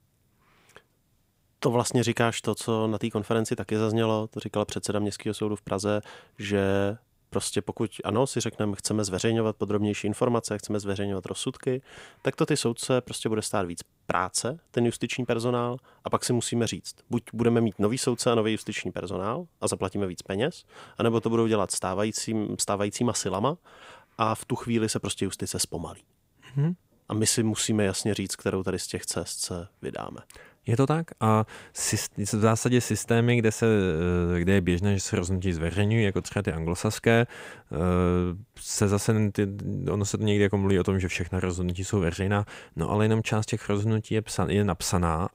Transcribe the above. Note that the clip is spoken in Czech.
To vlastně říkáš to, co na té konferenci taky zaznělo, to říkala předseda Městského soudu v Praze, že Prostě pokud ano, si řekneme, chceme zveřejňovat podrobnější informace, chceme zveřejňovat rozsudky, tak to ty soudce prostě bude stát víc práce, ten justiční personál, a pak si musíme říct, buď budeme mít nový soudce a nový justiční personál a zaplatíme víc peněz, anebo to budou dělat stávající, stávajícíma silama a v tu chvíli se prostě justice zpomalí. Mm-hmm. A my si musíme jasně říct, kterou tady z těch cest se vydáme. Je to tak? A systý, v zásadě systémy, kde, se, kde je běžné, že se rozhodnutí zveřejňují, jako třeba ty anglosaské, se zase, ty, ono se to někdy jako mluví o tom, že všechna rozhodnutí jsou veřejná, no ale jenom část těch rozhodnutí je, psan, je napsaná